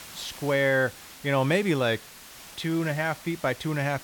square, you know, maybe like two and a half feet by two and a half